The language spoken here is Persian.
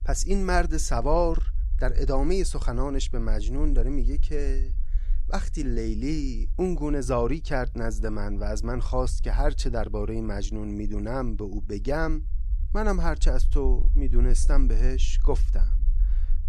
پس این مرد سوار در ادامه سخنانش به مجنون داره میگه که وقتی لیلی اون گونه زاری کرد نزد من و از من خواست که هرچه درباره مجنون میدونم به او بگم منم هرچه از تو میدونستم بهش گفتم